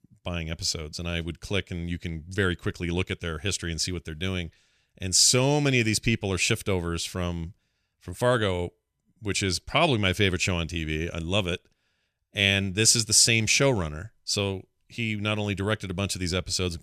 buying episodes, and I would click, and you can very quickly look at their history and see what they're doing. And so many of these people are shiftovers from from Fargo. Which is probably my favorite show on TV. I love it, and this is the same showrunner. So he not only directed a bunch of these episodes,